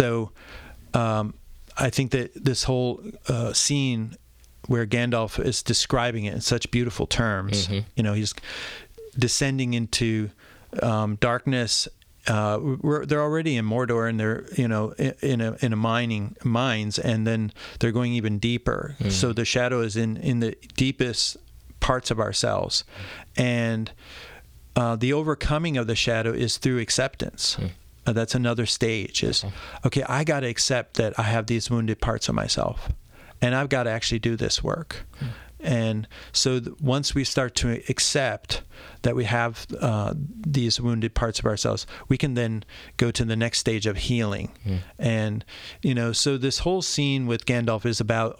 um I think that this whole uh, scene where Gandalf is describing it in such beautiful terms, mm-hmm. you know he's descending into um, darkness, uh, we're they're already in Mordor, and they're you know in, in a in a mining mines, and then they're going even deeper. Mm-hmm. So the shadow is in in the deepest. Parts of ourselves. Hmm. And uh, the overcoming of the shadow is through acceptance. Hmm. Uh, that's another stage is, okay, okay I got to accept that I have these wounded parts of myself and I've got to actually do this work. Hmm. And so th- once we start to accept that we have uh, these wounded parts of ourselves, we can then go to the next stage of healing. Hmm. And, you know, so this whole scene with Gandalf is about